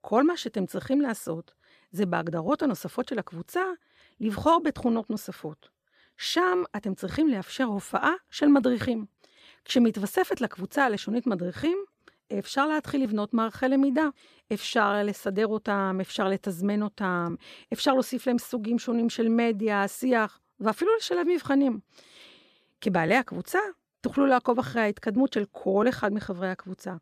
כל מה שאתם צריכים לעשות זה בהגדרות הנוספות של הקבוצה, לבחור בתכונות נוספות. שם אתם צריכים לאפשר הופעה של מדריכים. כשמתווספת לקבוצה הלשונית מדריכים, אפשר להתחיל לבנות מערכי למידה. אפשר לסדר אותם, אפשר לתזמן אותם, אפשר להוסיף להם סוגים שונים של מדיה, שיח, ואפילו לשלב מבחנים. כבעלי הקבוצה, תוכלו לעקוב אחרי ההתקדמות של כל אחד מחברי הקבוצה.